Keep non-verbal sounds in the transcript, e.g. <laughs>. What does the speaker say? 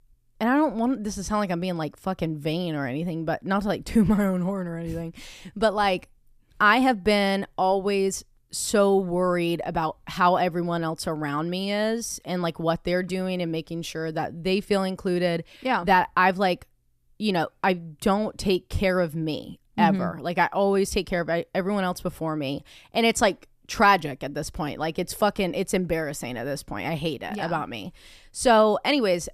and I don't want this to sound like I'm being like fucking vain or anything, but not to like to my own horn or anything, <laughs> but like I have been always so worried about how everyone else around me is and like what they're doing and making sure that they feel included. Yeah. That I've like, you know, I don't take care of me ever. Mm-hmm. Like I always take care of everyone else before me, and it's like tragic at this point. Like it's fucking, it's embarrassing at this point. I hate it yeah. about me. So, anyways,